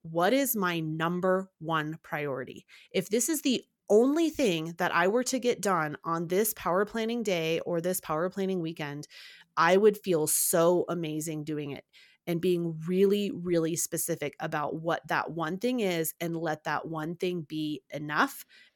what is my number one priority? If this is the only thing that I were to get done on this power planning day or this power planning weekend, I would feel so amazing doing it and being really, really specific about what that one thing is and let that one thing be enough,